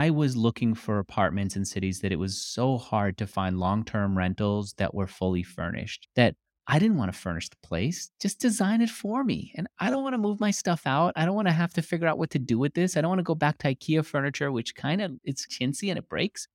i was looking for apartments in cities that it was so hard to find long-term rentals that were fully furnished that I didn't want to furnish the place. Just design it for me, and I don't want to move my stuff out. I don't want to have to figure out what to do with this. I don't want to go back to IKEA furniture, which kind of it's chintzy and it breaks,